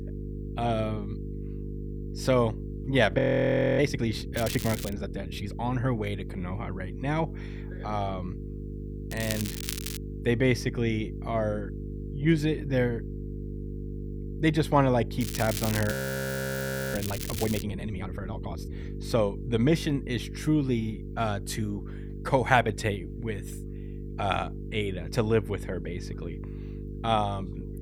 um so yeah basically uh Shikimaru explains that that she's on her way to kanoha right now um and they basically are use it they they just want to like keep tabs on her and like avoid making an enemy out of her at all costs so the mission is truly uh to cohabitate with uh ada to live with her basically um